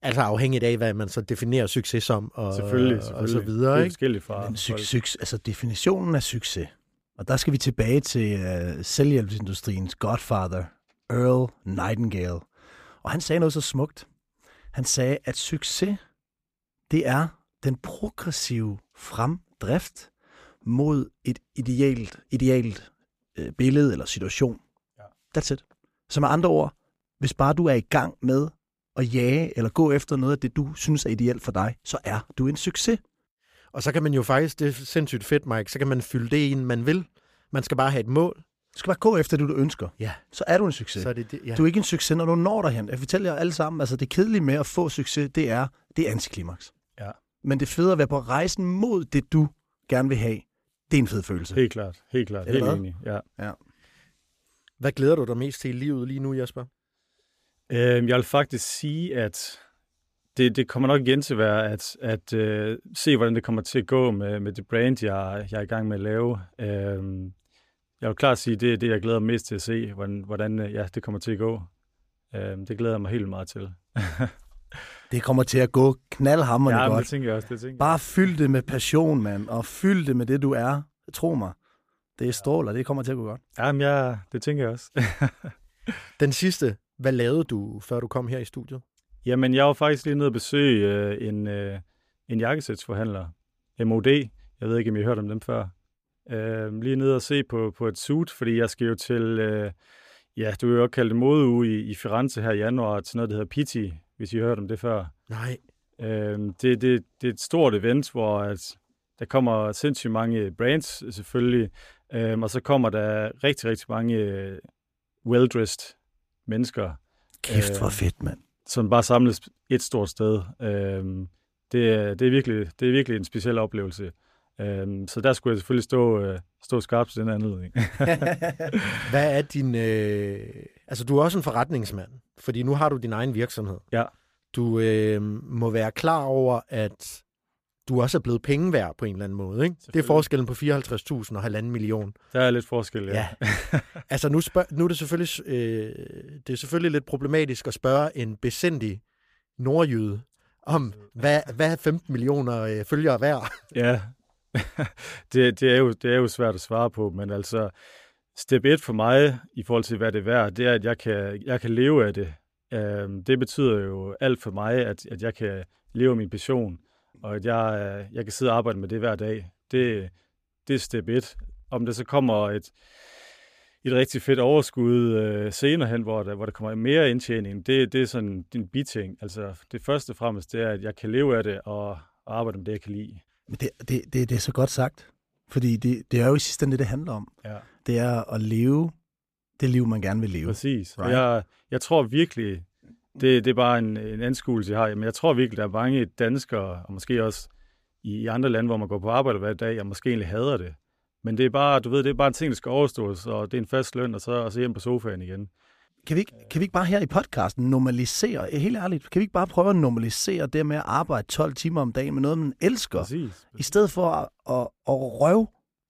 Altså afhængigt af, hvad man så definerer succes som. Selvfølgelig, selvfølgelig. Og så videre. Det er far, ikke? Men, folk. Succes, altså definitionen af succes. Og der skal vi tilbage til uh, selvhjælpsindustriens godfather, Earl Nightingale. Og han sagde noget så smukt. Han sagde, at succes, det er den progressive fremdrift mod et ideelt, ideelt billede eller situation. That's it. Så med andre ord, hvis bare du er i gang med at jage eller gå efter noget af det, du synes er ideelt for dig, så er du en succes. Og så kan man jo faktisk, det er sindssygt fedt, Mike, så kan man fylde det ind, man vil. Man skal bare have et mål. Du skal bare gå efter det, du, du ønsker. Ja. Så er du en succes. Så er det ja. Du er ikke en succes, når du når dig hen. Jeg fortæller jer alle sammen, altså det kedelige med at få succes, det er det er Ja. Men det fede at være på rejsen mod det, du gerne vil have, det er en fed følelse. Helt klart. Helt klart. Helt enig. Ja. ja. Hvad glæder du dig mest til i livet lige nu, Jasper? Uh, jeg vil faktisk sige, at det, det kommer nok igen til at være, at, at uh, se, hvordan det kommer til at gå med, med det brand, jeg, jeg er i gang med at lave. Uh, jeg vil klart sige, at det er det, jeg glæder mig mest til at se, hvordan, hvordan ja, det kommer til at gå. Det glæder jeg mig helt meget til. det kommer til at gå knaldhammerende godt. Det jeg også, det jeg. Bare fyld det med passion, mand, og fyld det med det, du er. Tro mig, det er strål, og det kommer til at gå godt. Jamen, ja, det tænker jeg også. den sidste. Hvad lavede du, før du kom her i studiet? Jamen, jeg var faktisk lige nede at besøge en, en jakkesætsforhandler, MOD. Jeg ved ikke, om I har hørt om dem før. Øh, lige ned og se på, på et suit, fordi jeg skal jo til, øh, ja, du er jo kaldt mode i, i Firenze her i januar, til noget, der hedder Pitti, hvis I har hørt om det før. Nej. Øh, det, det, det, er et stort event, hvor altså, der kommer sindssygt mange brands, selvfølgelig, øh, og så kommer der rigtig, rigtig mange well-dressed mennesker. Kæft, for fedt, mand. Øh, som bare samles et stort sted. Øh, det, det, er virkelig, det er virkelig en speciel oplevelse. Øhm, så der skulle jeg selvfølgelig stå, øh, stå skarpt til den anden Hvad er din... Øh... Altså, du er også en forretningsmand, fordi nu har du din egen virksomhed. Ja. Du øh, må være klar over, at du også er blevet pengeværd på en eller anden måde. Ikke? Det er forskellen på 54.000 og halvanden million. Der er lidt forskel, ja. ja. altså, nu, spørg... nu er det, selvfølgelig, øh... det er selvfølgelig lidt problematisk at spørge en besindig nordjyde, om, hvad, hvad 15 millioner øh, følger værd? Ja, det, det, er jo, det er jo svært at svare på men altså step 1 for mig i forhold til hvad det er værd det er at jeg kan, jeg kan leve af det uh, det betyder jo alt for mig at, at jeg kan leve min passion og at jeg, jeg kan sidde og arbejde med det hver dag det, det er step 1 om der så kommer et et rigtig fedt overskud uh, senere hen hvor der, hvor der kommer mere indtjening det, det er sådan din biting. altså det første fremmest det er at jeg kan leve af det og, og arbejde med det jeg kan lide men det, det, det, det er så godt sagt, fordi det, det er jo i sidste ende det, handler om. Ja. Det er at leve det liv, man gerne vil leve. Præcis. Right? Jeg, jeg tror virkelig, det, det er bare en, en anskuelse, jeg har, men jeg tror virkelig, der er mange danskere, og måske også i, i andre lande, hvor man går på arbejde hver dag, og måske egentlig hader det. Men det er bare, du ved, det er bare en ting, der skal overstås, og det er en fast løn og så at så hjem på sofaen igen. Kan vi, ikke, kan vi ikke bare her i podcasten normalisere, helt ærligt, kan vi ikke bare prøve at normalisere det med at arbejde 12 timer om dagen med noget, man elsker, præcis, præcis. i stedet for at, at, at røv